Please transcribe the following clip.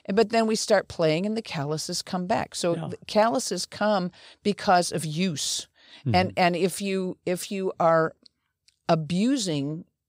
but then we start playing and the calluses come back so yeah. calluses come because of use mm-hmm. and and if you if you are abusing